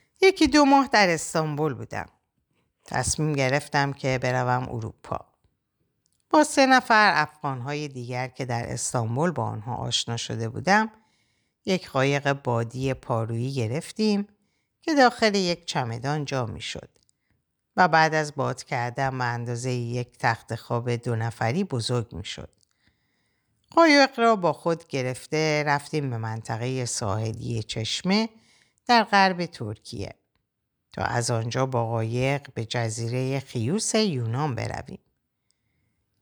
یکی دو ماه در استانبول بودم. تصمیم گرفتم که بروم اروپا. با سه نفر افغانهای دیگر که در استانبول با آنها آشنا شده بودم، یک قایق بادی پارویی گرفتیم که داخل یک چمدان جا میشد. و بعد از باد کردن، به اندازه یک تخت خواب دو نفری بزرگ میشد. قایق را با خود گرفته رفتیم به منطقه ساحلی چشمه در غرب ترکیه. تا از آنجا با قایق به جزیره خیوس یونان برویم.